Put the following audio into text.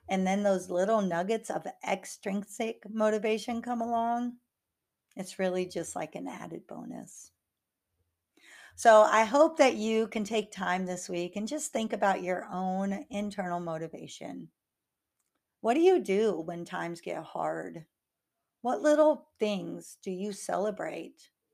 and then those little nuggets of extrinsic motivation come along, it's really just like an added bonus. So I hope that you can take time this week and just think about your own internal motivation. What do you do when times get hard? What little things do you celebrate?